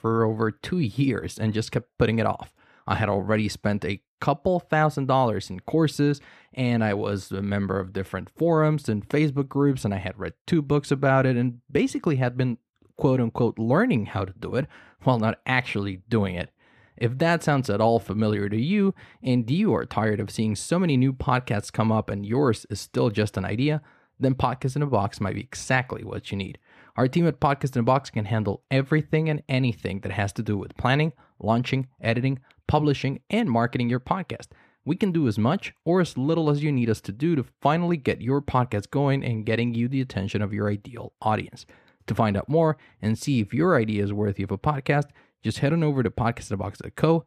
over 2 years and just kept putting it off. I had already spent a couple thousand dollars in courses and I was a member of different forums and Facebook groups and I had read two books about it and basically had been quote unquote learning how to do it while not actually doing it. If that sounds at all familiar to you and you are tired of seeing so many new podcasts come up and yours is still just an idea, then podcast in a box might be exactly what you need. Our team at Podcast in a Box can handle everything and anything that has to do with planning, launching, editing, publishing, and marketing your podcast. We can do as much or as little as you need us to do to finally get your podcast going and getting you the attention of your ideal audience. To find out more and see if your idea is worthy of a podcast, just head on over to Podcast podcastinabox.co